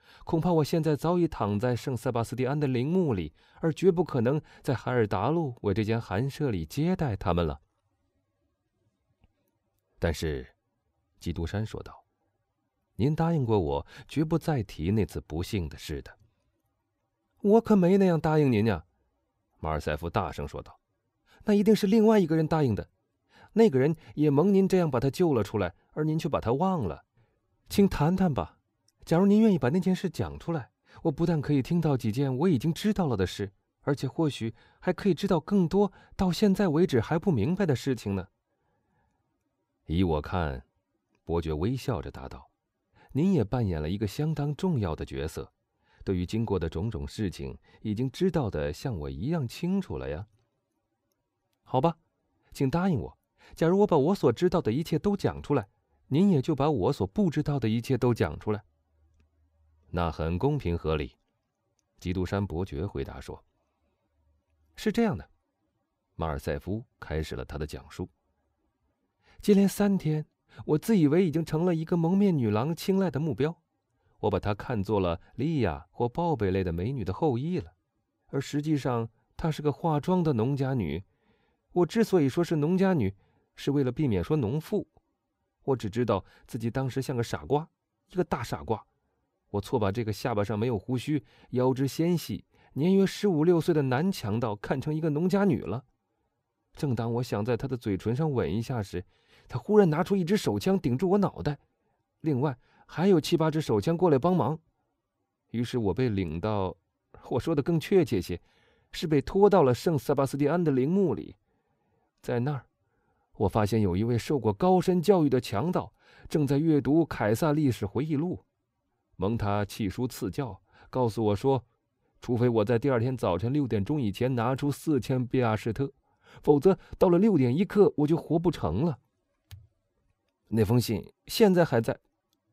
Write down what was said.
，恐怕我现在早已躺在圣塞巴斯蒂安的陵墓里，而绝不可能在海尔达路我这间寒舍里接待他们了。但是，基督山说道：“您答应过我，绝不再提那次不幸的事的。”我可没那样答应您呀，马尔塞夫大声说道：“那一定是另外一个人答应的，那个人也蒙您这样把他救了出来，而您却把他忘了。”请谈谈吧，假如您愿意把那件事讲出来，我不但可以听到几件我已经知道了的事，而且或许还可以知道更多到现在为止还不明白的事情呢。依我看，伯爵微笑着答道：“您也扮演了一个相当重要的角色，对于经过的种种事情，已经知道的像我一样清楚了呀。”好吧，请答应我，假如我把我所知道的一切都讲出来。您也就把我所不知道的一切都讲出来，那很公平合理。”基督山伯爵回答说。“是这样的。”马尔塞夫开始了他的讲述。接连三天，我自以为已经成了一个蒙面女郎青睐的目标，我把她看作了莉亚或鲍贝类的美女的后裔了，而实际上她是个化妆的农家女。我之所以说是农家女，是为了避免说农妇。我只知道自己当时像个傻瓜，一个大傻瓜。我错把这个下巴上没有胡须、腰肢纤细、年约十五六岁的男强盗看成一个农家女了。正当我想在他的嘴唇上吻一下时，他忽然拿出一支手枪顶住我脑袋，另外还有七八支手枪过来帮忙。于是我被领到，我说的更确切些，是被拖到了圣塞巴斯蒂安的陵墓里，在那儿。我发现有一位受过高深教育的强盗正在阅读《凯撒历史回忆录》，蒙他弃书赐教，告诉我说，除非我在第二天早晨六点钟以前拿出四千比亚士特，否则到了六点一刻我就活不成了。那封信现在还在